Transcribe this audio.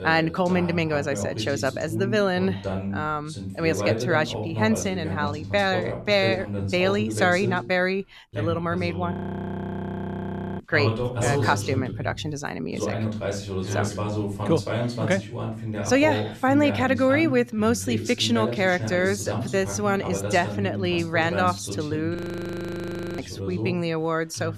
And Coleman Domingo, as I said, shows up as the villain. Um, and we also get Taraji P. Henson and Halle ba- ba- ba- Bailey, sorry, not Barry, the Little Mermaid one great uh, costume and production design and music. So cool. Okay. So yeah, finally a category with mostly fictional characters. This one is definitely Randolph's to lose. like sweeping the awards so